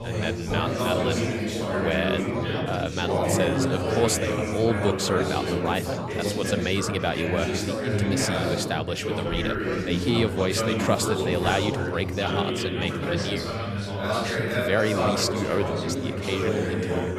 Ned and Ma- Madeline, where. Th- uh, Madeline says, "Of course they are. All books are about the writer. That's yes. what's amazing about your work is the intimacy you establish with the reader. They hear your voice. They trust that. They allow you to break their hearts and make them anew. the very least you owe them is the occasional interview."